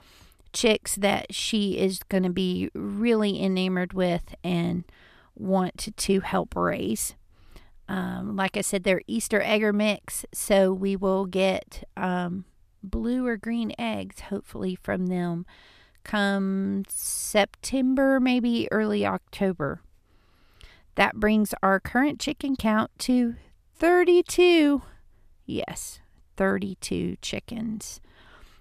chicks that she is going to be really enamored with and want to help raise. Um, like I said, they're Easter egg mix, so we will get um, blue or green eggs hopefully from them come September, maybe early October. That brings our current chicken count to. 32 yes 32 chickens.